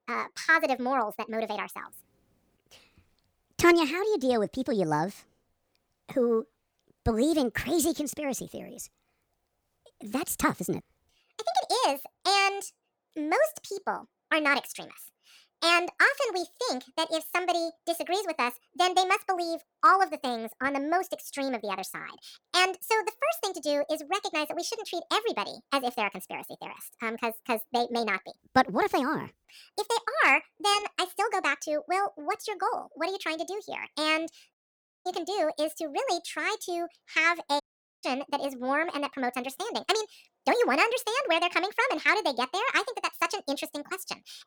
uh, positive morals that motivate ourselves. Tanya, how do you deal with people you love who believe in crazy conspiracy theories? That's tough, isn't it? I think it is, and most people are not extremists. And often we think that if somebody disagrees with us, then they must believe all of the things on the most extreme of the other side. And so the first thing to do is recognize that we shouldn't treat everybody as if they're a conspiracy theorist, because um, because they may not be. But what if they are? If they are. Then I still go back to, well, what's your goal? What are you trying to do here? And that you can do is to really try to have a connection that is warm and that promotes understanding. I mean, don't you want to understand where they're coming from and how did they get there? I think that that's such an interesting question.